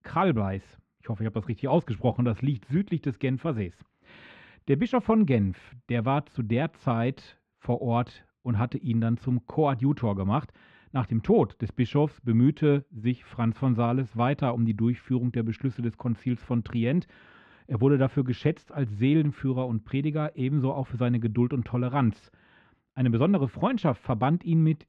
kralbleis Ich hoffe, ich habe das richtig ausgesprochen. Das liegt südlich des Genfersees. Der Bischof von Genf, der war zu der Zeit vor Ort und hatte ihn dann zum Koadjutor gemacht. Nach dem Tod des Bischofs bemühte sich Franz von Sales weiter um die Durchführung der Beschlüsse des Konzils von Trient. Er wurde dafür geschätzt als Seelenführer und Prediger, ebenso auch für seine Geduld und Toleranz. Eine besondere Freundschaft verband ihn mit